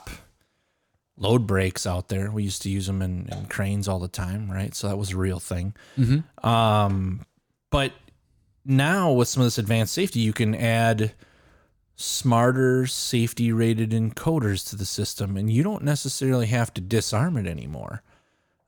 load brakes out there we used to use them in, in cranes all the time right so that was a real thing mm-hmm. um, but now with some of this advanced safety you can add smarter safety rated encoders to the system and you don't necessarily have to disarm it anymore